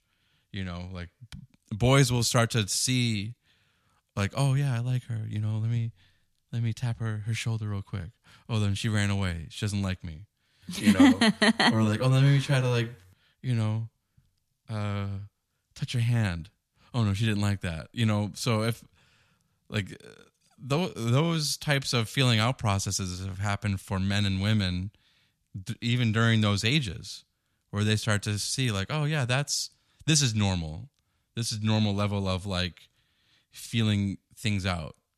you know like boys will start to see like oh yeah i like her you know let me let me tap her, her shoulder real quick oh then she ran away she doesn't like me you know or like oh let me try to like you know uh, touch her hand oh no she didn't like that you know so if like those types of feeling out processes have happened for men and women even during those ages where they start to see like oh yeah that's this is normal this is normal level of like feeling things out